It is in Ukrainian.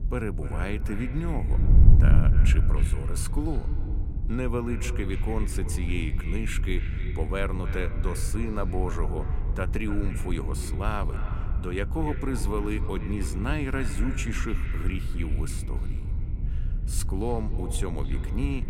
перебуваєте від нього, та чи прозоре скло? Невеличке віконце цієї книжки, повернуте до Сина Божого та тріумфу Його слави, до якого призвели одні з найразючіших гріхів в історії. Склом у цьому вікні